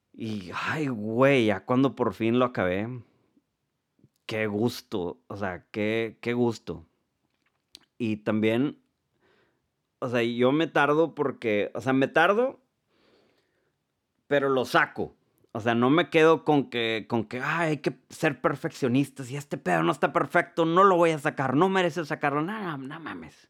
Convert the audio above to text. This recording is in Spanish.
Y, ay, güey, ya cuando por fin lo acabé, qué gusto, o sea, qué, qué gusto. Y también, o sea, yo me tardo porque, o sea, me tardo pero lo saco. O sea, no me quedo con que con que hay que ser perfeccionistas si y este pedo no está perfecto, no lo voy a sacar, no merece sacarlo. Nada, nada nah, mames.